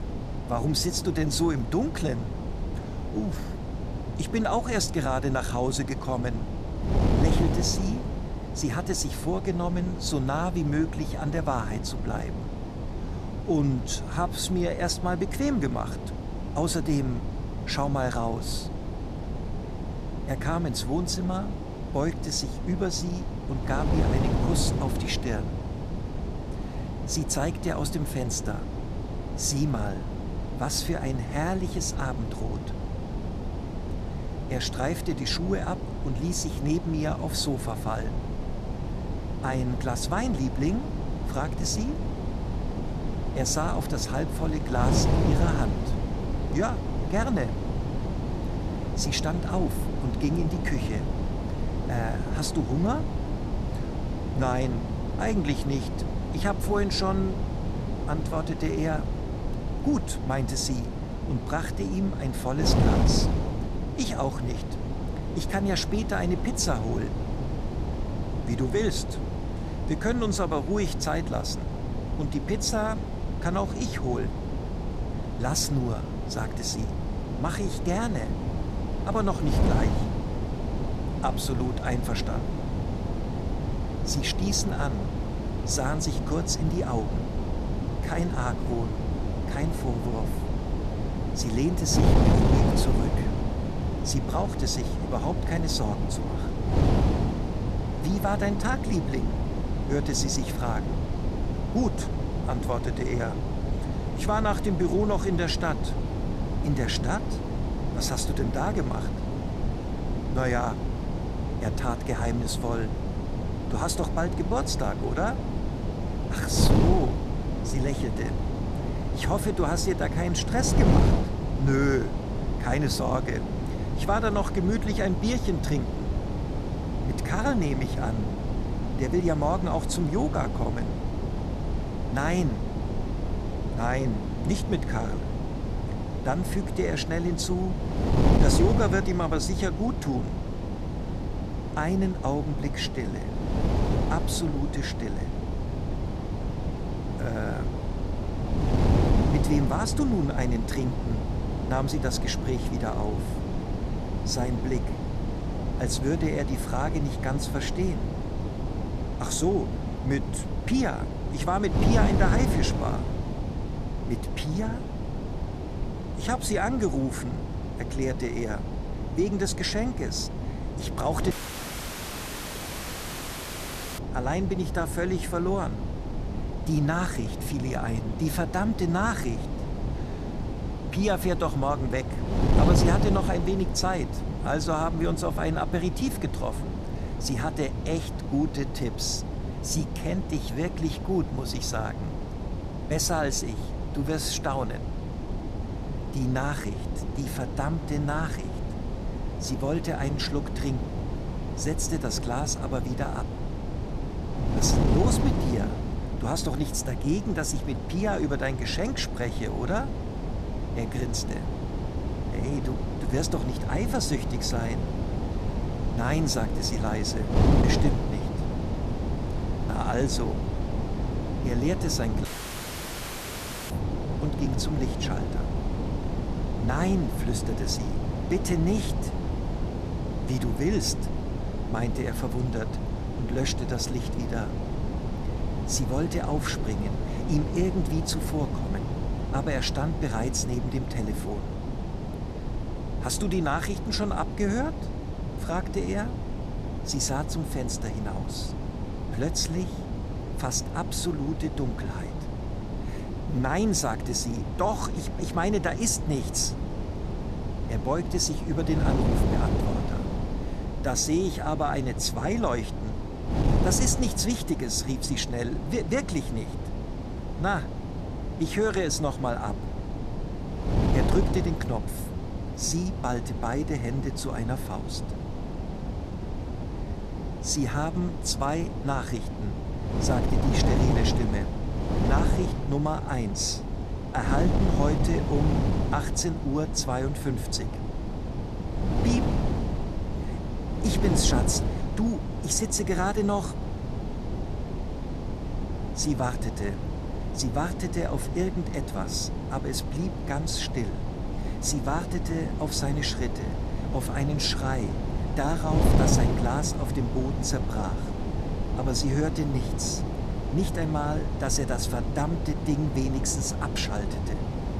Warum sitzt du denn so im Dunklen? Uff. Ich bin auch erst gerade nach Hause gekommen, lächelte sie. Sie hatte sich vorgenommen, so nah wie möglich an der Wahrheit zu bleiben. Und hab's mir erst mal bequem gemacht. Außerdem schau mal raus. Er kam ins Wohnzimmer, beugte sich über sie und gab ihr einen Kuss auf die Stirn. Sie zeigte aus dem Fenster. Sieh mal, was für ein herrliches Abendrot. Er streifte die Schuhe ab und ließ sich neben ihr aufs Sofa fallen. Ein Glas Wein, Liebling? fragte sie. Er sah auf das halbvolle Glas in ihrer Hand. Ja, gerne. Sie stand auf und ging in die Küche. Äh, hast du Hunger? Nein, eigentlich nicht. Ich hab vorhin schon, antwortete er. Gut, meinte sie und brachte ihm ein volles Glas. Ich auch nicht. Ich kann ja später eine Pizza holen. Wie du willst. Wir können uns aber ruhig Zeit lassen. Und die Pizza kann auch ich holen. Lass nur, sagte sie. Mache ich gerne. Aber noch nicht gleich. Absolut einverstanden. Sie stießen an, sahen sich kurz in die Augen. Kein Argwohn, kein Vorwurf. Sie lehnte sich beruhigt zurück. Sie brauchte sich überhaupt keine Sorgen zu machen. Wie war dein Tag, Liebling? hörte sie sich fragen. Gut, antwortete er. Ich war nach dem Büro noch in der Stadt. In der Stadt? Was hast du denn da gemacht? Na ja, er tat geheimnisvoll. Du hast doch bald Geburtstag, oder? Ach so. sie lächelte. Ich hoffe, du hast dir da keinen Stress gemacht. Nö, keine Sorge. Ich war da noch gemütlich ein Bierchen trinken. Mit Karl nehme ich an. Der will ja morgen auch zum Yoga kommen. Nein. Nein, nicht mit Karl. Dann fügte er schnell hinzu: Das Yoga wird ihm aber sicher gut tun. Einen Augenblick Stille. Absolute Stille. Äh, mit wem warst du nun einen trinken? nahm sie das Gespräch wieder auf sein Blick, als würde er die Frage nicht ganz verstehen. Ach so, mit Pia. Ich war mit Pia in der Haifischbar. Mit Pia? Ich hab sie angerufen, erklärte er, wegen des Geschenkes. Ich brauchte allein bin ich da völlig verloren. Die Nachricht fiel ihr ein. Die verdammte Nachricht. Pia fährt doch morgen weg. Aber sie hatte noch ein wenig Zeit. Also haben wir uns auf einen Aperitif getroffen. Sie hatte echt gute Tipps. Sie kennt dich wirklich gut, muss ich sagen. Besser als ich. Du wirst staunen. Die Nachricht, die verdammte Nachricht. Sie wollte einen Schluck trinken, setzte das Glas aber wieder ab. Was ist denn los mit dir? Du hast doch nichts dagegen, dass ich mit Pia über dein Geschenk spreche, oder? Er grinste. Hey, du, du wirst doch nicht eifersüchtig sein? Nein, sagte sie leise, bestimmt nicht. Na also. Er leerte sein Glas, und ging zum Lichtschalter. Nein, flüsterte sie, bitte nicht. Wie du willst, meinte er verwundert und löschte das Licht wieder. Sie wollte aufspringen, ihm irgendwie zuvorkommen, aber er stand bereits neben dem Telefon. »Hast du die Nachrichten schon abgehört?«, fragte er. Sie sah zum Fenster hinaus. Plötzlich fast absolute Dunkelheit. »Nein,« sagte sie, »doch, ich, ich meine, da ist nichts.« Er beugte sich über den Anrufbeantworter. »Da sehe ich aber eine Zwei leuchten.« »Das ist nichts Wichtiges,« rief sie schnell, »wirklich nicht.« »Na, ich höre es noch mal ab.« Er drückte den Knopf. Sie ballte beide Hände zu einer Faust. Sie haben zwei Nachrichten, sagte die sterile Stimme. Nachricht Nummer eins. Erhalten heute um 18.52 Uhr. Piep! Ich bin's, Schatz. Du, ich sitze gerade noch. Sie wartete. Sie wartete auf irgendetwas, aber es blieb ganz still. Sie wartete auf seine Schritte, auf einen Schrei, darauf, dass sein Glas auf dem Boden zerbrach. Aber sie hörte nichts, nicht einmal, dass er das verdammte Ding wenigstens abschaltete.